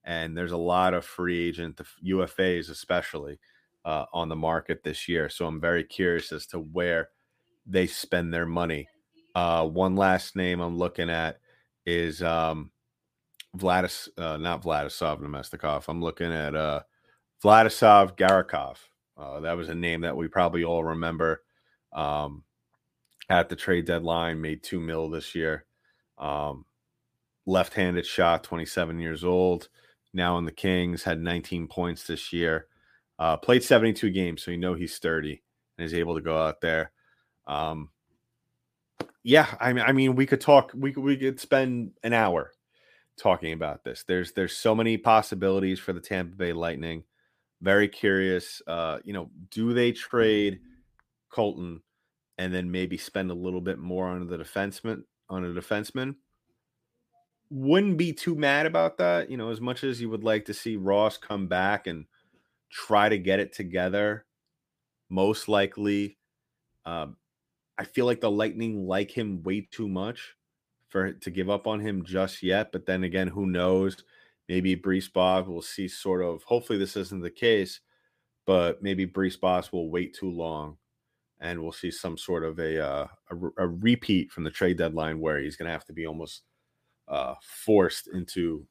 and there's a lot of free agent the Ufas, especially. Uh, on the market this year, so I'm very curious as to where they spend their money. Uh, one last name I'm looking at is um, Vladis, uh, not Vladisov Namastakov. I'm looking at uh, Vladisov Garikov. Uh, that was a name that we probably all remember. Um, at the trade deadline, made two mil this year. Um, left-handed shot, 27 years old. Now in the Kings, had 19 points this year. Uh, played 72 games, so you know he's sturdy and is able to go out there. Um yeah, I mean I mean we could talk, we, we could spend an hour talking about this. There's there's so many possibilities for the Tampa Bay Lightning. Very curious. Uh, you know, do they trade Colton and then maybe spend a little bit more on the defenseman on a defenseman? Wouldn't be too mad about that. You know, as much as you would like to see Ross come back and try to get it together, most likely. Um I feel like the lightning like him way too much for to give up on him just yet. But then again, who knows? Maybe Brees Bob will see sort of hopefully this isn't the case, but maybe Brees Boss will wait too long and we'll see some sort of a uh a, a repeat from the trade deadline where he's gonna have to be almost uh forced into